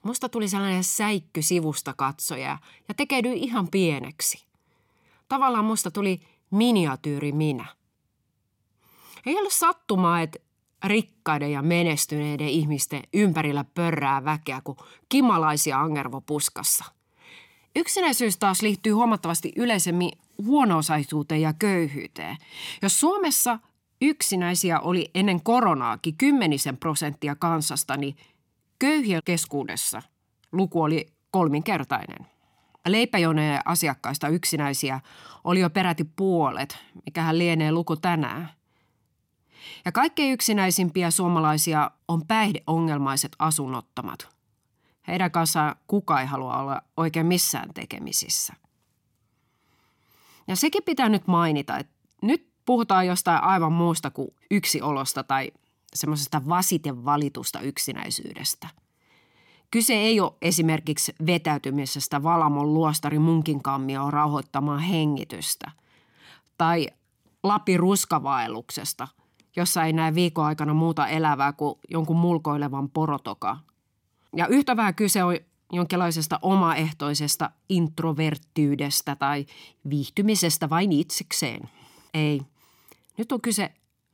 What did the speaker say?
Musta tuli sellainen säikky sivusta katsoja ja tekeydyi ihan pieneksi. Tavallaan musta tuli miniatyyri minä. Ei ole sattumaa, että rikkaiden ja menestyneiden ihmisten ympärillä pörrää väkeä kuin kimalaisia angervopuskassa. Yksinäisyys taas liittyy huomattavasti yleisemmin huono ja köyhyyteen. Jos Suomessa yksinäisiä oli ennen koronaakin kymmenisen prosenttia kansasta, niin köyhien keskuudessa luku oli kolminkertainen. Leipäjoneen asiakkaista yksinäisiä oli jo peräti puolet, mikä hän lienee luku tänään. Ja kaikkein yksinäisimpiä suomalaisia on päihdeongelmaiset asunnottamat. Heidän kanssaan kukaan ei halua olla oikein missään tekemisissä. Ja sekin pitää nyt mainita, että nyt puhutaan jostain aivan muusta kuin yksiolosta tai semmoisesta vasitevalitusta yksinäisyydestä. Kyse ei ole esimerkiksi vetäytymisestä Valamon luostari Munkin kammioon rauhoittamaan hengitystä. Tai lapiruskavaeluksesta, jossa ei näe viikon aikana muuta elävää kuin jonkun mulkoilevan porotokaan. Ja yhtä vähän kyse on jonkinlaisesta omaehtoisesta introverttiydestä tai viihtymisestä vain itsekseen. Ei. Nyt on kyse